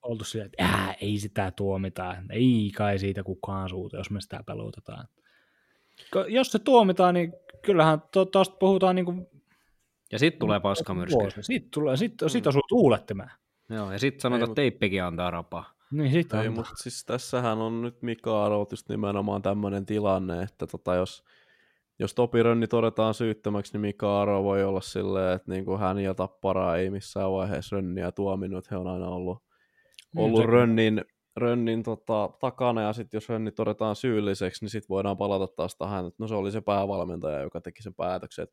oltu sille, että ei sitä tuomita, ei kai siitä kukaan suuta, jos me sitä pelotetaan. Ka- jos se tuomitaan, niin kyllähän tuosta to- puhutaan niin kuin... Ja sitten tulee paskamyrsky. Sitten sit tulee, Vos, sit tulee sit, mm. sit on suunut Joo, ja sitten sanotaan, ei, että teippikin mut... antaa rapaa. Niin, sitten antaa. Mutta siis tässähän on nyt Mika Aro just nimenomaan tämmöinen tilanne, että tota, jos... Jos Topi Rönni todetaan syyttömäksi, niin Mika Aro voi olla silleen, että niin hän ja Tappara ei missään vaiheessa Rönniä tuominut, he on aina ollut ollut Sekin. rönnin, rönnin tota, takana ja sitten jos rönni todetaan syylliseksi, niin sitten voidaan palata taas tähän, että no se oli se päävalmentaja, joka teki sen päätöksen,